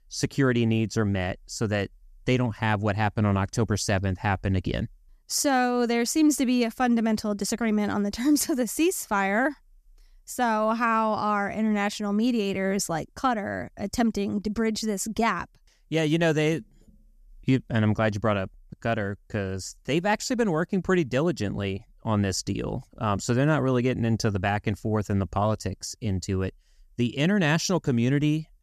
security needs are met so that they don't have what happened on October 7th happen again. So there seems to be a fundamental disagreement on the terms of the ceasefire. So how are international mediators like Qatar attempting to bridge this gap? Yeah, you know, they, you, and I'm glad you brought up because they've actually been working pretty diligently on this deal um, so they're not really getting into the back and forth and the politics into it the international community